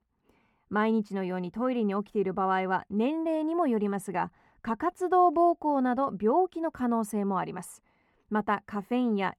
。毎日のようにトイレに起きている場合は年齢にもよりますが過活動膀胱など病気の可能性もあります。またカフェインや